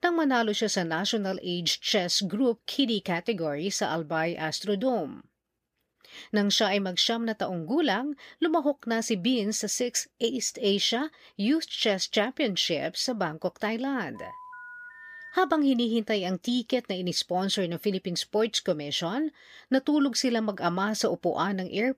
nang manalo siya sa National Age Chess Group Kitty Category sa Albay Astrodome. Nang siya ay mag-sham na taong gulang, lumahok na si Bean sa 6 East Asia Youth Chess Championships sa Bangkok, Thailand. Habang hinihintay ang tiket na inisponsor ng no Philippine Sports Commission, natulog sila mag-ama sa upuan ng